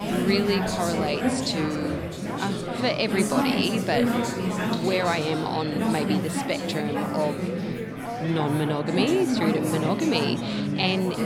really correlates to uh, for everybody but where i am on maybe the spectrum of non-monogamy through to monogamy mm. and